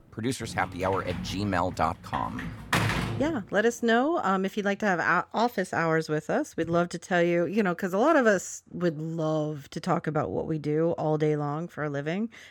producershappyhour at gmail.com yeah, let us know um, if you'd like to have office hours with us. We'd love to tell you, you know, because a lot of us would love to talk about what we do all day long for a living